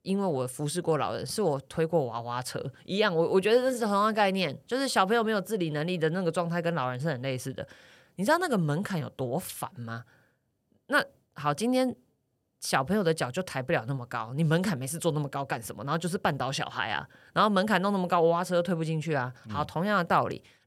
因为我服侍过老人，是我推过娃娃车一样，我我觉得这是很好的概念，就是小朋友没有自理能力的那个状态跟老人是很类似的。你知道那个门槛有多烦吗？那好，今天小朋友的脚就抬不了那么高，你门槛没事做那么高干什么？然后就是绊倒小孩啊，然后门槛弄那么高，娃娃车都推不进去啊。好、嗯，同样的道理